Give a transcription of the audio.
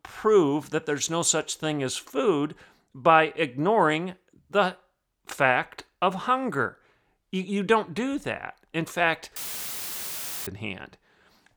Prove that there's no such thing as food by ignoring the fact of hunger. You don't do that. In fact, in hand.